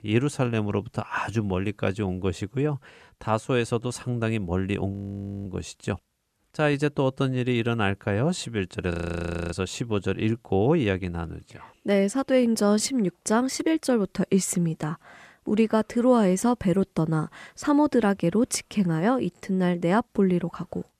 예루살렘으로부터 아주 멀리까지 온 것이고요, 다소에서도 상당히 멀리 온 것이죠. 자, 이제 또 어떤 일이 일어날까요? 11절에서 15절 읽고 이야기 나누죠. 네, 사도행전 16장 11절부터 읽습니다. 우리가 드로아에서 배로 떠나 사모드라게로 직행하여 이튿날 네아폴리로 가고